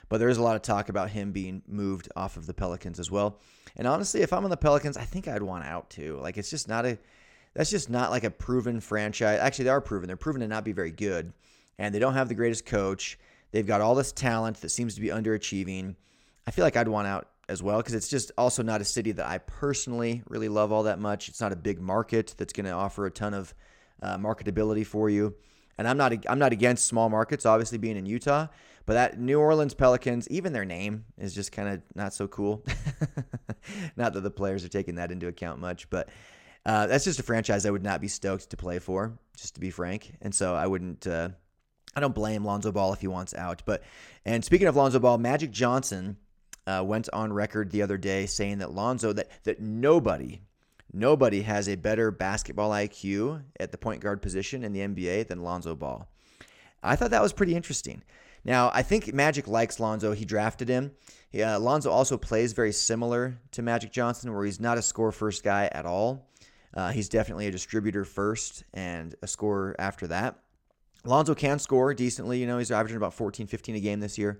But there is a lot of talk about him being moved off of the Pelicans as well. And honestly, if I'm on the Pelicans, I think I'd want out too. Like it's just not a that's just not like a proven franchise actually they are proven they're proven to not be very good and they don't have the greatest coach they've got all this talent that seems to be underachieving i feel like i'd want out as well because it's just also not a city that i personally really love all that much it's not a big market that's going to offer a ton of uh, marketability for you and i'm not i'm not against small markets obviously being in utah but that new orleans pelicans even their name is just kind of not so cool not that the players are taking that into account much but uh, that's just a franchise I would not be stoked to play for, just to be frank. And so I wouldn't, uh, I don't blame Lonzo Ball if he wants out. But and speaking of Lonzo Ball, Magic Johnson uh, went on record the other day saying that Lonzo that that nobody nobody has a better basketball IQ at the point guard position in the NBA than Lonzo Ball. I thought that was pretty interesting. Now I think Magic likes Lonzo. He drafted him. Uh, Lonzo also plays very similar to Magic Johnson, where he's not a score first guy at all. Uh, he's definitely a distributor first and a scorer after that. Alonzo can score decently, you know, he's averaging about 14-15 a game this year.